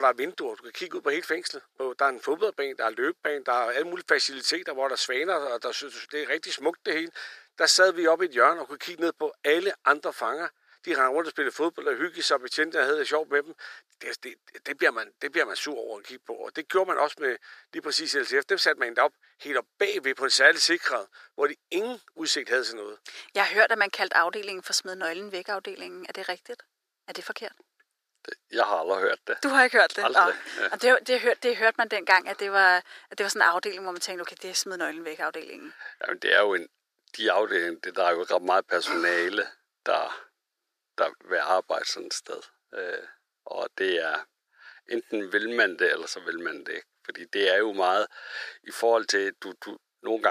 der er vinduer, du kan kigge ud på hele fængslet. Der er en fodboldbane, der er løbebane, der er alle mulige faciliteter, hvor der er svaner, og der, er, det er rigtig smukt det hele. Der sad vi op i et hjørne og kunne kigge ned på alle andre fanger. De rang rundt og spillede fodbold og hygges, sig, og vi der havde sjov med dem. Det, det, det, bliver man, det bliver man sur over at kigge på, og det gjorde man også med lige præcis LTF. Dem satte man endda op helt op bagved på en særlig sikret, hvor de ingen udsigt havde til noget. Jeg har hørt, at man kaldte afdelingen for Smed nøglen væk afdelingen. Er det rigtigt? Er det forkert? Det, jeg har aldrig hørt det. Du har ikke hørt det? Aldrig. No. Ja. Og det, det, hør, det, hørte, man dengang, at det, var, at det var sådan en afdeling, hvor man tænkte, okay, det er smidt nøglen væk afdelingen. Jamen, det er jo en... De afdelinger, der er jo ret meget personale, der, der vil arbejde sådan et sted. Øh, og det er... Enten vil man det, eller så vil man det ikke. Fordi det er jo meget... I forhold til... Du, du, nogle